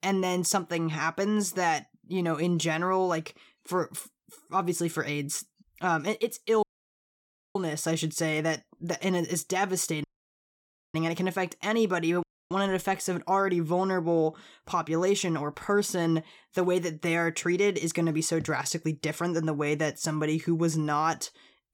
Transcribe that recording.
and then something happens that you know in general, like for, for obviously for AIDS. Um, it's illness, I should say, that that and it is devastating and it can affect anybody, but when it affects an already vulnerable population or person, the way that they are treated is gonna be so drastically different than the way that somebody who was not